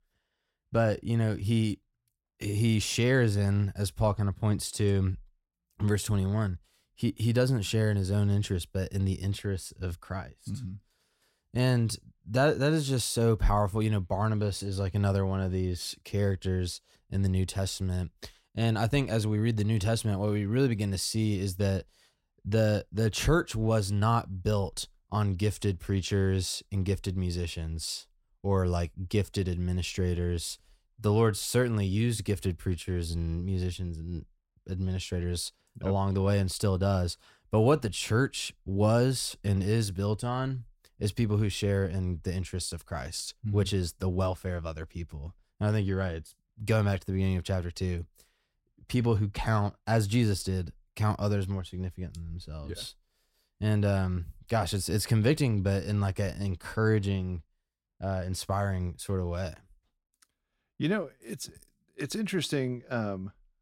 but you know he he shares in as Paul kind of points to in verse 21 he he doesn't share in his own interest, but in the interests of Christ. Mm-hmm. And that, that is just so powerful. You know, Barnabas is like another one of these characters in the New Testament. And I think as we read the New Testament, what we really begin to see is that the the church was not built on gifted preachers and gifted musicians or like gifted administrators. The Lord certainly used gifted preachers and musicians and administrators. Along yep. the way, and still does, but what the church was and is built on is people who share in the interests of Christ, mm-hmm. which is the welfare of other people and I think you're right it's going back to the beginning of chapter two, people who count as Jesus did count others more significant than themselves yeah. and um gosh it's it's convicting, but in like an encouraging uh inspiring sort of way, you know it's it's interesting um